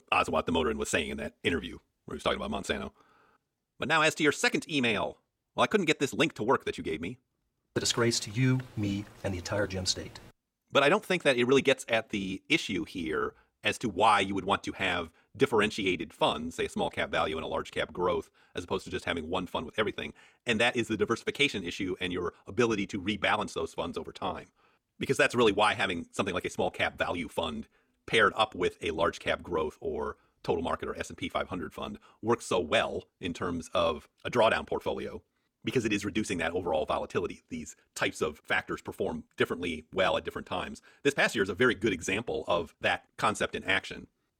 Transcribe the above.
Ozawat the Motorin was saying in that interview where he was talking about Monsanto. But now, as to your second email, well, I couldn't get this link to work that you gave me. The disgrace to you, me, and the entire Gem State. But I don't think that it really gets at the issue here as to why you would want to have differentiated funds, say a small cap value and a large cap growth, as opposed to just having one fund with everything. And that is the diversification issue and your ability to rebalance those funds over time. Because that's really why having something like a small cap value fund paired up with a large cap growth or total market or S&P 500 fund works so well in terms of a drawdown portfolio because it is reducing that overall volatility these types of factors perform differently well at different times this past year is a very good example of that concept in action